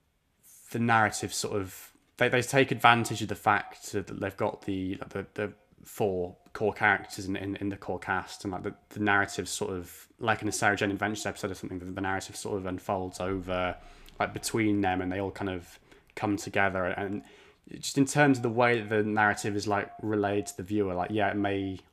the narrative sort of. They, they take advantage of the fact that they've got the like, the, the four core characters in, in in the core cast and like the, the narrative sort of like in a Jane Adventures episode or something the narrative sort of unfolds over like between them and they all kind of come together and just in terms of the way the narrative is like relayed to the viewer like yeah it